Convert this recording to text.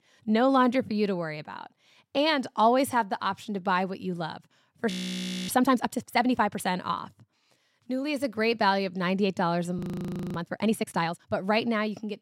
no laundry for you to worry about and always have the option to buy what you love for sometimes up to 75% off Newly is a great value of ninety eight dollars a month for any six styles, but right now you can get